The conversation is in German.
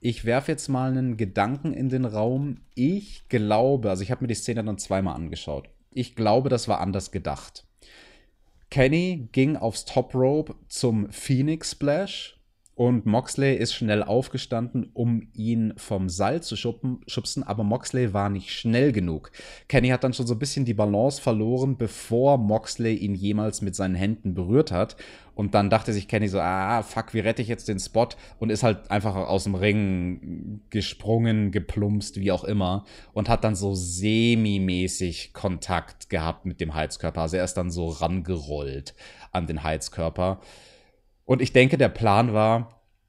Ich werfe jetzt mal einen Gedanken in den Raum. Ich glaube, also ich habe mir die Szene dann zweimal angeschaut. Ich glaube, das war anders gedacht. Kenny ging aufs Toprobe zum Phoenix Splash. Und Moxley ist schnell aufgestanden, um ihn vom Seil zu schuppen, schubsen, aber Moxley war nicht schnell genug. Kenny hat dann schon so ein bisschen die Balance verloren, bevor Moxley ihn jemals mit seinen Händen berührt hat. Und dann dachte sich Kenny so, ah, fuck, wie rette ich jetzt den Spot? Und ist halt einfach aus dem Ring gesprungen, geplumpst, wie auch immer. Und hat dann so semi-mäßig Kontakt gehabt mit dem Heizkörper. Also er ist dann so rangerollt an den Heizkörper und ich denke der plan war